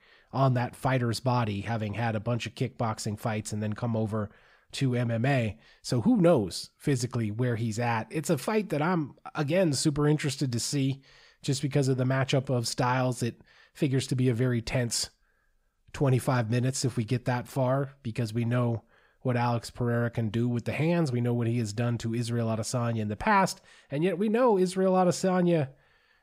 on that fighter's body, having had a bunch of kickboxing fights and then come over. To MMA. So, who knows physically where he's at? It's a fight that I'm, again, super interested to see just because of the matchup of styles. It figures to be a very tense 25 minutes if we get that far because we know what Alex Pereira can do with the hands. We know what he has done to Israel Adesanya in the past. And yet, we know Israel Adesanya